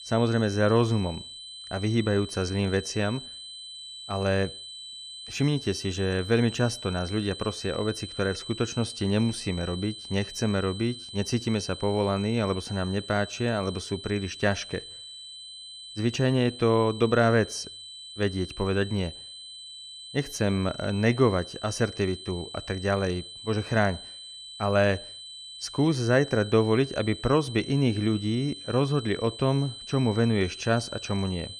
samozrejme za rozumom a vyhýbajúca zlým veciam, ale Všimnite si, že veľmi často nás ľudia prosia o veci, ktoré v skutočnosti nemusíme robiť, nechceme robiť, necítime sa povolaní, alebo sa nám nepáčia, alebo sú príliš ťažké. Zvyčajne je to dobrá vec vedieť, povedať nie. Nechcem negovať asertivitu a tak ďalej, Bože chráň, ale skús zajtra dovoliť, aby prosby iných ľudí rozhodli o tom, čomu venuješ čas a čomu nie.